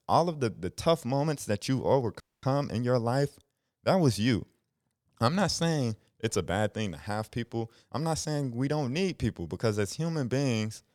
all of the, the tough moments that you've overcome in your life that was you i'm not saying it's a bad thing to have people i'm not saying we don't need people because as human beings